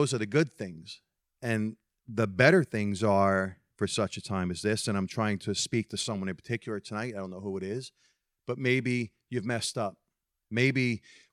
are the good things. And the better things are for such a time as this. And I'm trying to speak to someone in particular tonight. I don't know who it is, but maybe you've messed up. Maybe